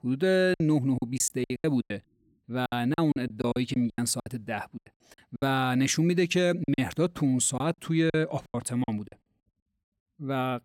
حدود 9 و 20 دقیقه بوده و نه اون ادعایی که میگن ساعت 10 بوده و نشون میده که مهداد تو اون ساعت توی آپارتمان بوده و